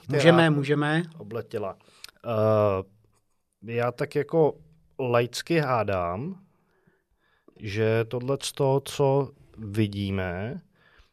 Můžeme, můžeme. Obletila. Uh, já tak jako lajcky hádám, že tohle z toho, co vidíme,